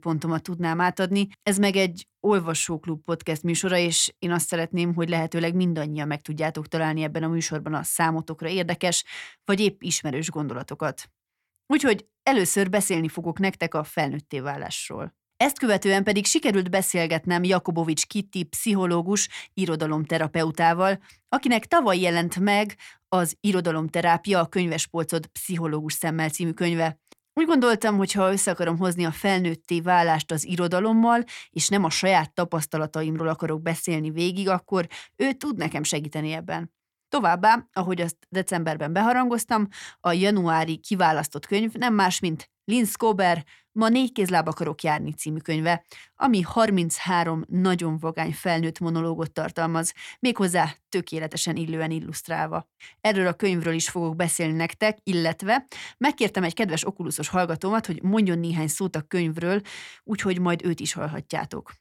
tudnám átadni. Ez meg egy Olvasóklub podcast műsora, és én azt szeretném, hogy lehetőleg mindannyian meg tudjátok találni ebben a műsorban a számotokra érdekes, vagy épp ismerős gondolatokat. Úgyhogy először beszélni fogok nektek a felnőtté válásról. Ezt követően pedig sikerült beszélgetnem Jakubovics Kitti pszichológus irodalomterapeutával, akinek tavaly jelent meg az Irodalomterápia a könyvespolcod pszichológus szemmel című könyve. Úgy gondoltam, hogy ha össze akarom hozni a felnőtté válást az irodalommal, és nem a saját tapasztalataimról akarok beszélni végig, akkor ő tud nekem segíteni ebben. Továbbá, ahogy azt decemberben beharangoztam, a januári kiválasztott könyv nem más, mint Linz Kober, Ma négy kézláb akarok járni című könyve, ami 33 nagyon vagány felnőtt monológot tartalmaz, méghozzá tökéletesen illően illusztrálva. Erről a könyvről is fogok beszélni nektek, illetve megkértem egy kedves okuluszos hallgatómat, hogy mondjon néhány szót a könyvről, úgyhogy majd őt is hallhatjátok.